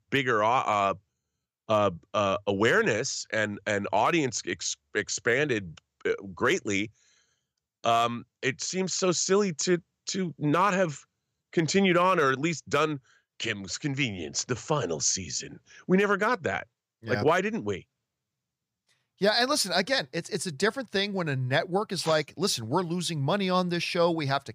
bigger uh, uh, uh, awareness and, and audience ex- expanded uh, greatly, um, it seems so silly to to not have continued on or at least done Kim's Convenience, the final season. We never got that. Like, yep. why didn't we? Yeah, and listen again. It's it's a different thing when a network is like, "Listen, we're losing money on this show. We have to